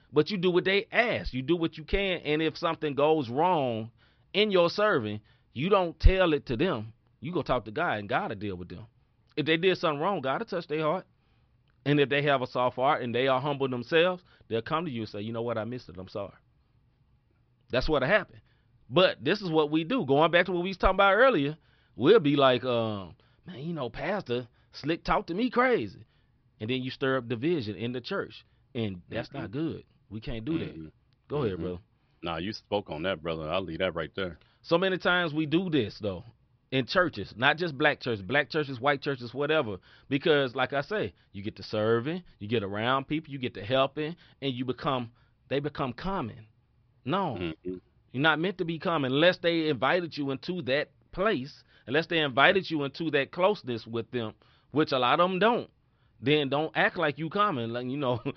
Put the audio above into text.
but you do what they ask. You do what you can. And if something goes wrong in your serving, you don't tell it to them. You go talk to God, and God will deal with them. If they did something wrong, God will touch their heart and if they have a soft heart and they are humble themselves they'll come to you and say you know what i missed it i'm sorry that's what happened but this is what we do going back to what we was talking about earlier we'll be like um, man you know pastor slick talk to me crazy and then you stir up division in the church and that's mm-hmm. not good we can't do that mm-hmm. go ahead mm-hmm. bro nah you spoke on that brother i'll leave that right there so many times we do this though in churches, not just black churches, black churches, white churches, whatever. Because, like I say, you get to serving, you get around people, you get to helping, and you become, they become common. No, mm-hmm. you're not meant to be common unless they invited you into that place, unless they invited you into that closeness with them, which a lot of them don't. Then don't act like you're common. Like, you know,